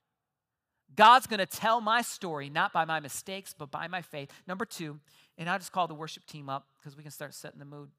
God's going to tell my story, not by my mistakes, but by my faith. Number two, and I'll just call the worship team up because we can start setting the mood.